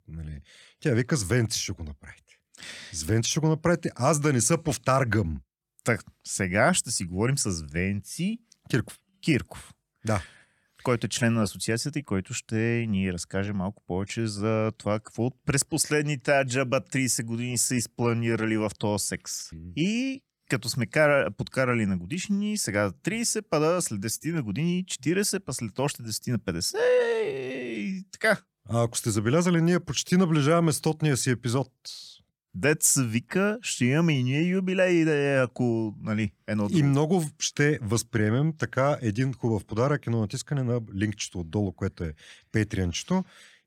Нали. Тя вика, с венци ще го направи. Звенци ще го направите. Аз да не се повтаргам. Так, сега ще си говорим с Венци Кирков. Кирков. Да. Който е член на асоциацията и който ще ни разкаже малко повече за това какво през последните джаба 30 години са изпланирали в този секс. Mm-hmm. И като сме кара, подкарали на годишни, сега 30, пада след 10 на години 40, па след още 10 на 50 и така. ако сте забелязали, ние почти наближаваме стотния си епизод. Дец вика, ще имаме и ние юбилей, да е ако... Нали, едно отрук. и много ще възприемем така един хубав подарък, едно натискане на линкчето отдолу, което е patreon